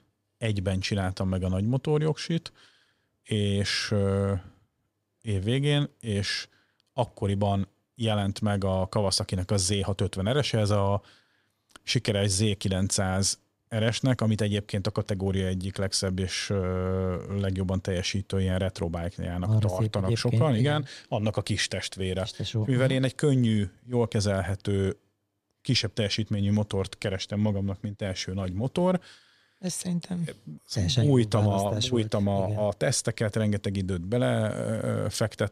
2021-ben csináltam meg a nagy és év végén, és akkoriban jelent meg a Kawasaki-nek a Z650-es, ez a sikeres Z900 RS-nek, amit egyébként a kategória egyik legszebb és öö, legjobban teljesítő ilyen retro tartanak sokan, igen. igen, annak a kis testvére. Kis tesó, Mivel én egy könnyű, jól kezelhető, kisebb teljesítményű motort kerestem magamnak, mint első nagy motor. Ez szerintem, újtam szerintem újtam, a, újtam volt, a, a teszteket, rengeteg időt